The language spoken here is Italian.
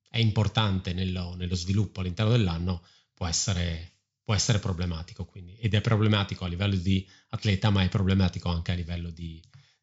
è importante nello, nello sviluppo all'interno dell'anno, può essere. Può essere problematico quindi, ed è problematico a livello di atleta, ma è problematico anche a livello di,